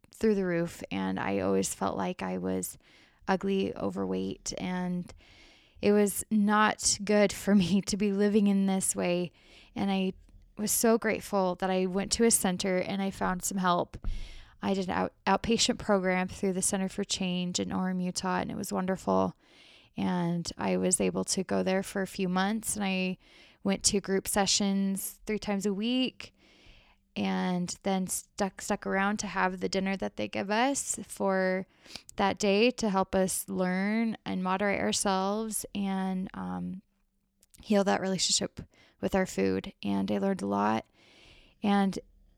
through the roof and i always felt like i was ugly overweight and it was not good for me to be living in this way and i was so grateful that i went to a center and i found some help i did an out, outpatient program through the center for change in Orem, utah and it was wonderful and i was able to go there for a few months and i went to group sessions three times a week and then stuck stuck around to have the dinner that they give us for that day to help us learn and moderate ourselves and um, heal that relationship with our food, and I learned a lot, and